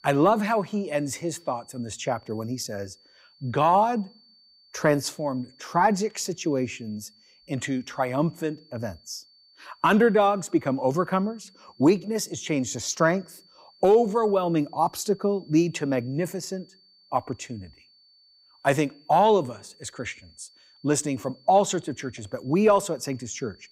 I love how he ends his thoughts on this chapter when he says, "God transformed tragic situations into triumphant events. Underdogs become overcomers. Weakness is changed to strength. Overwhelming obstacle lead to magnificent opportunity." I think all of us as Christians listening from all sorts of churches, but we also at Sanctus Church